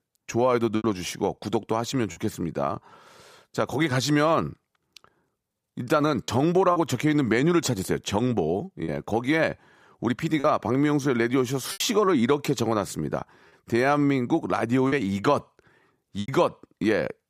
좋아요도 눌러주시고 구독도 하시면 좋겠습니다. 자 거기 가시면 일단은 정보라고 적혀 있는 메뉴를 찾으세요. 정보. 예, 거기에 우리 PD가 박명수의 라디오쇼 수식어를 이렇게 적어놨습니다. 대한민국 라디오의 이것, 이것, 예,